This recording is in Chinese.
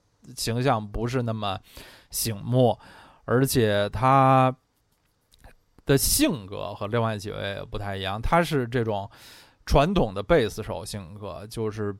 形象不是那么醒目，而且他。的性格和另外几位不太一样，他是这种传统的贝斯手性格，就是